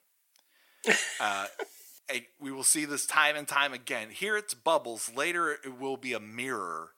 uh I, We will see this time and time again. Here it's bubbles. Later it will be a mirror.